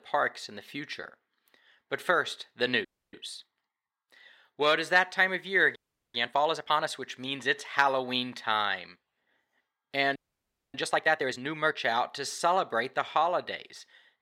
parks in the future. But first, the news. Well, it is that time of year again. Fall is upon us, which means it's Halloween time, and just like that, there is new merch out to celebrate the holidays